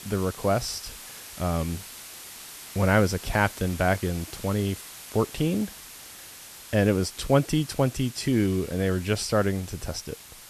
the request um, when i was a captain back in 2014 and it was 2022 and they were just starting to test it